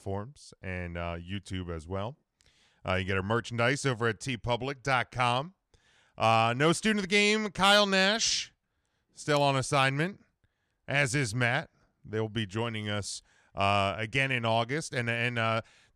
and uh, YouTube as well. Uh, you get our merchandise over at TPublic.com. Uh, no student of the game, Kyle Nash, still on assignment, as is Matt. They'll be joining us uh, again in August. And, and uh,